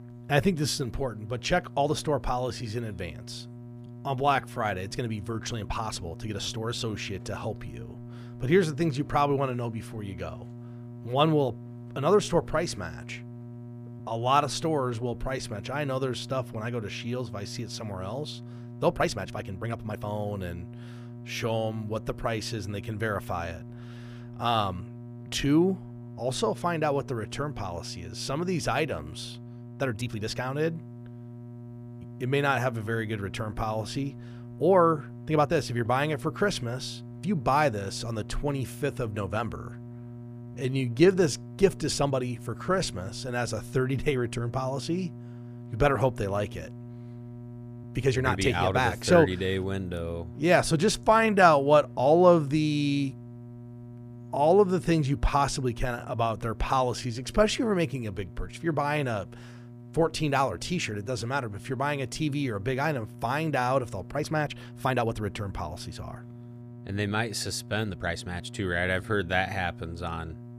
and i think this is important but check all the store policies in advance on black friday it's going to be virtually impossible to get a store associate to help you but here's the things you probably want to know before you go one will another store price match a lot of stores will price match i know there's stuff when i go to shield's if i see it somewhere else They'll price match if I can bring it up my phone and show them what the price is, and they can verify it. Um, two, also find out what the return policy is. Some of these items that are deeply discounted, it may not have a very good return policy. Or think about this: if you're buying it for Christmas, if you buy this on the 25th of November, and you give this gift to somebody for Christmas, and has a 30-day return policy, you better hope they like it. Because you're not taking it back, so thirty day window. Yeah, so just find out what all of the, all of the things you possibly can about their policies. Especially if you're making a big purchase. If you're buying a fourteen dollar t shirt, it doesn't matter. But if you're buying a TV or a big item, find out if they'll price match. Find out what the return policies are. And they might suspend the price match too, right? I've heard that happens on